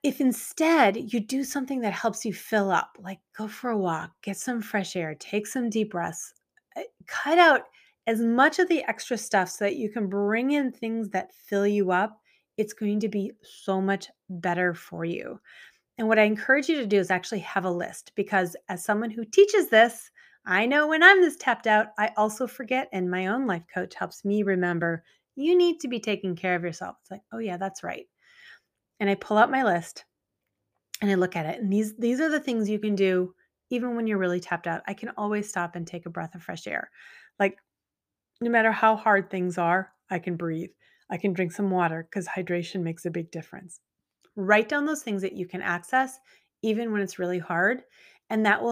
if instead you do something that helps you fill up, like go for a walk, get some fresh air, take some deep breaths, cut out as much of the extra stuff so that you can bring in things that fill you up it's going to be so much better for you and what i encourage you to do is actually have a list because as someone who teaches this i know when i'm this tapped out i also forget and my own life coach helps me remember you need to be taking care of yourself it's like oh yeah that's right and i pull out my list and i look at it and these, these are the things you can do even when you're really tapped out i can always stop and take a breath of fresh air like no matter how hard things are, I can breathe. I can drink some water because hydration makes a big difference. Write down those things that you can access, even when it's really hard, and that